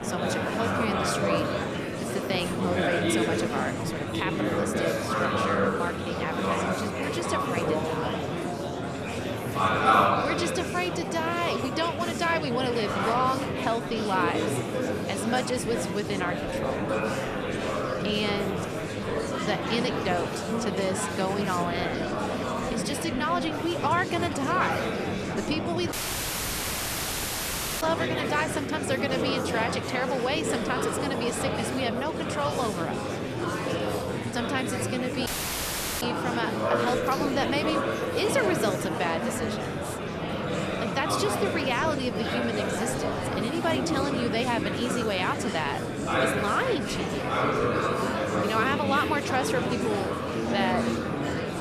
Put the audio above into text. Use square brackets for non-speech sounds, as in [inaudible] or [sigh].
so much of the healthcare industry it's the thing motivating so much of our sort of capitalistic structure marketing advertising which is we're just afraid to die [laughs] we're just afraid to die we don't want to die we want to live long healthy lives as much as within our control and The anecdote to this going all in is just acknowledging we are going to die. The people we love are going to die. Sometimes they're going to be in tragic, terrible ways. Sometimes it's going to be a sickness we have no control over. Sometimes it's going to be from a, a health problem that maybe is a result of bad decisions. Like that's just the reality of the human existence. And anybody telling you they have an easy way out to that is lying to you. You know, I have a lot more trust for people that.